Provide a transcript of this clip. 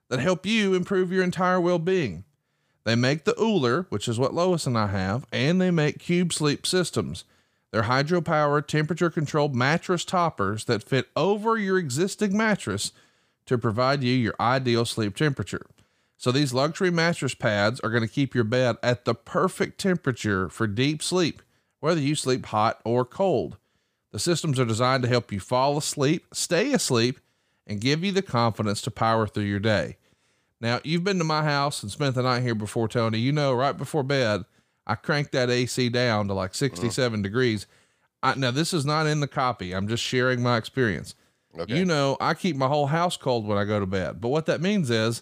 that help you improve your entire well being. They make the Uller, which is what Lois and I have, and they make cube sleep systems. They're hydropower temperature-controlled mattress toppers that fit over your existing mattress to provide you your ideal sleep temperature. So these luxury mattress pads are going to keep your bed at the perfect temperature for deep sleep, whether you sleep hot or cold. The systems are designed to help you fall asleep, stay asleep, and give you the confidence to power through your day. Now, you've been to my house and spent the night here before, Tony, you know, right before bed i crank that ac down to like 67 oh. degrees. I, now this is not in the copy. i'm just sharing my experience. Okay. you know, i keep my whole house cold when i go to bed. but what that means is